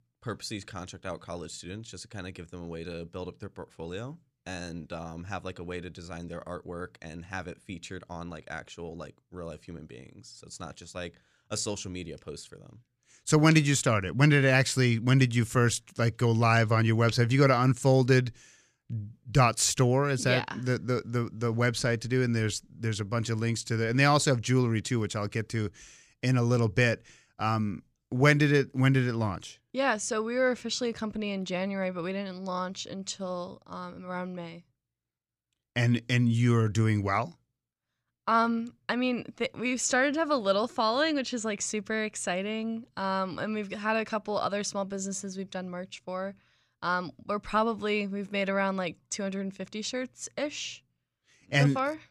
purposely contract out college students just to kind of give them a way to build up their portfolio and um, have like a way to design their artwork and have it featured on like actual like real life human beings. So it's not just like a social media post for them so when did you start it when did it actually when did you first like go live on your website if you go to unfolded dot store is that yeah. the, the, the, the website to do and there's there's a bunch of links to that. and they also have jewelry too which i'll get to in a little bit um, when did it when did it launch yeah so we were officially a company in january but we didn't launch until um, around may and and you're doing well um, I mean, th- we've started to have a little following, which is like super exciting. Um, and we've had a couple other small businesses we've done merch for. Um, we're probably we've made around like two hundred so and fifty shirts ish so far.